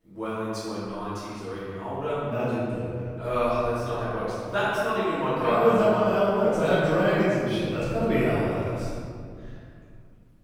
well into her nineties or even older. Magic, dude. Oh, that's not how it works. That's not even my gripe. How is that one. not how it works? That, I have dragons and shit. That's got to be how it works.